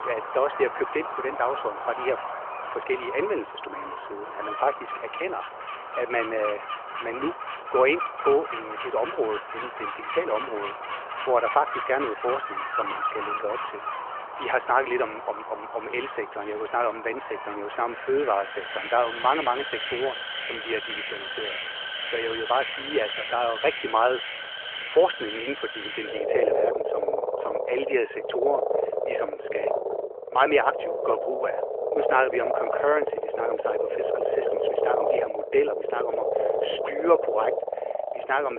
at der også bliver købt ind på den dagsorden fra de her forskellige anvendelsesdomæner side, at man faktisk erkender, at man, øh, man nu går ind på en, et område, nemlig det digitale område, hvor der faktisk er noget forskning, som man skal linke op til. Vi har snakket lidt om, om, om, om elsektoren, jeg kunne snakke om vandsektoren, jeg kunne snakke om fødevaresektoren. Der er jo mange, mange sektorer, som de er digitaliseret. Så jeg vil jo bare sige, at altså, der er jo rigtig meget forskning inden for den digitale verden, som, som alle de her sektorer ligesom skal meget mere aktivt gøre brug af. Nu snakker vi om concurrency, vi snakker om cyberphysical systems, vi snakker om de her modeller, vi snakker om at styre korrekt. Vi snakker om